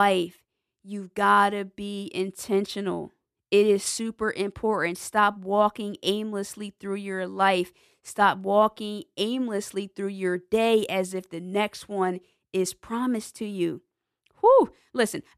You've got to be intentional. It is super important. Stop walking aimlessly through your life, stop walking aimlessly through your day as if the next one is promised to you listen